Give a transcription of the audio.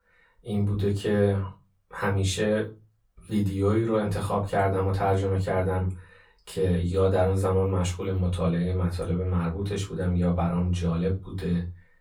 این بوده که همیشه ویدیویی رو انتخاب کردم و ترجمه کردم که یا در اون زمان مشغول مطالعه مطالب مربوطش بودم یا برام جالب بوده